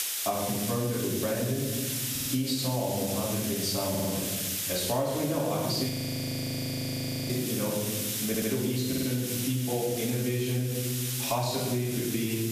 I've confirmed it with Brandon, he saw Mohammed bin Salman. As far as we know, obviously, you know, Middle Eastern people, in a vision, possibly could be